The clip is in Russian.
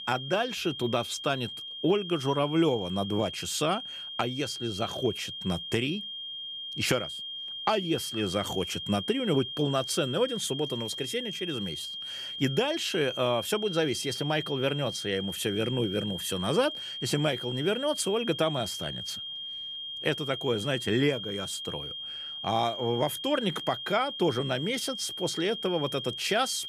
а дальше туда встанет Ольга Журавлева на 2 часа, а если захочет на 3, еще раз, а если захочет на 3, у него будет полноценный Один суббота на воскресенье через месяц. И дальше э, все будет зависеть. Если Майкл вернется, я ему все верну и верну все назад. Если Майкл не вернется, Ольга там и останется. Это такое, знаете, Лего я строю. А во вторник, пока тоже на месяц после этого, вот этот час